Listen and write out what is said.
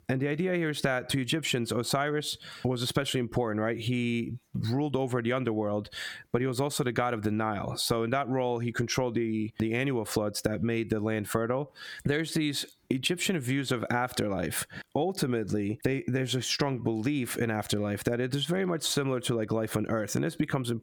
and the idea here is that to Egyptians, Osiris was especially important, right? He ruled over the underworld. But he was also the god of the Nile. So in that role, he controlled the, the annual floods that made the land fertile. There's these Egyptian views of afterlife. Ultimately, they, there's a strong belief in afterlife that it is very much similar to like life on Earth. And this becomes